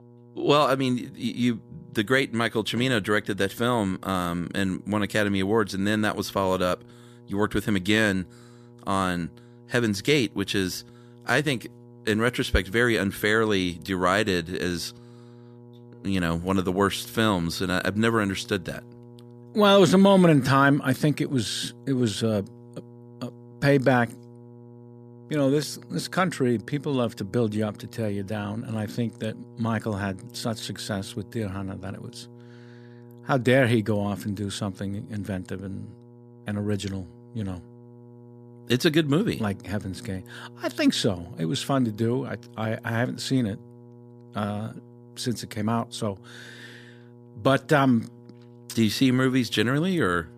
well I mean you the great Michael Cimino directed that film um, and won Academy Awards and then that was followed up you worked with him again on Heaven's Gate which is I think in retrospect very unfairly derided as you know one of the worst films and I, I've never understood that well it was a moment in time I think it was it was a, a, a payback. You know this this country. People love to build you up to tear you down, and I think that Michael had such success with Hannah that it was how dare he go off and do something inventive and and original. You know, it's a good movie, like Heaven's Gay. I think so. It was fun to do. I I, I haven't seen it uh, since it came out. So, but um, do you see movies generally, or